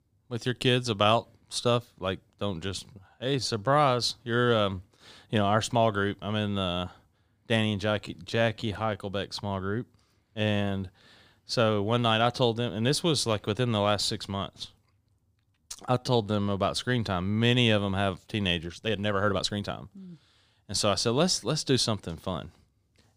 with your kids about stuff. Like, don't just, hey, surprise. You're, um, you know, our small group. I'm in the Danny and Jackie, Jackie Heichelbeck small group. And so one night I told them, and this was like within the last six months, I told them about screen time. Many of them have teenagers, they had never heard about screen time. Mm. And so I said, Let's let's do something fun.